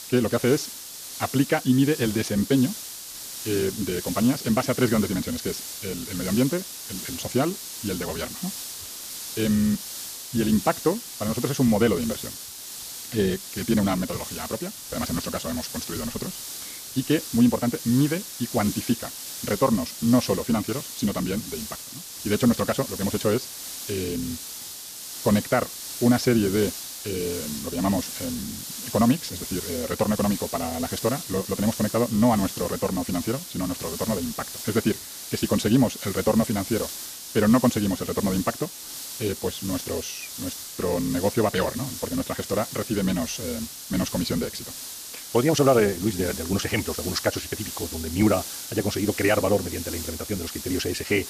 que lo que hace es, aplica y mide el desempeño eh, de compañías en base a tres grandes dimensiones, que es el, el medio ambiente, el, el social y el de gobierno. ¿no? Eh, y el impacto para nosotros es un modelo de inversión, eh, que tiene una metodología propia que además en nuestro caso hemos construido nosotros, y que, muy importante, mide y cuantifica retornos no solo financieros, sino también de impacto. ¿no? Y de hecho en nuestro caso lo que hemos hecho es eh, conectar una serie de... Eh, lo que llamamos eh, economics, es decir, eh, retorno económico para la gestora, lo, lo tenemos conectado no a nuestro retorno financiero, sino a nuestro retorno de impacto. Es decir, que si conseguimos el retorno financiero, pero no conseguimos el retorno de impacto, eh, pues nuestros, nuestro negocio va peor, ¿no? porque nuestra gestora recibe menos, eh, menos comisión de éxito. ¿Podríamos hablar, eh, Luis, de, de algunos ejemplos, de algunos casos específicos donde Miura haya conseguido crear valor mediante la implementación de los criterios ESG